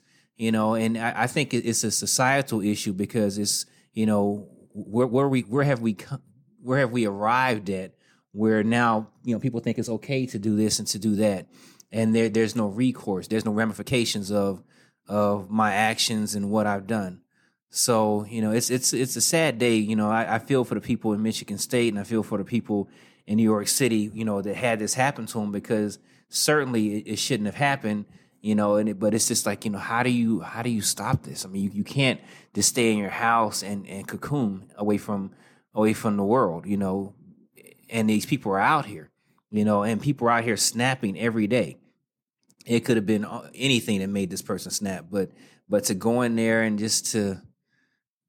You know, and I, I think it's a societal issue because it's you know where where are we where have we come, where have we arrived at. Where now, you know, people think it's okay to do this and to do that, and there there's no recourse, there's no ramifications of of my actions and what I've done. So you know, it's it's it's a sad day. You know, I, I feel for the people in Michigan State, and I feel for the people in New York City. You know, that had this happen to them because certainly it, it shouldn't have happened. You know, and it, but it's just like you know, how do you how do you stop this? I mean, you, you can't just stay in your house and and cocoon away from away from the world. You know. And these people are out here, you know, and people are out here snapping every day. It could have been anything that made this person snap, but but to go in there and just to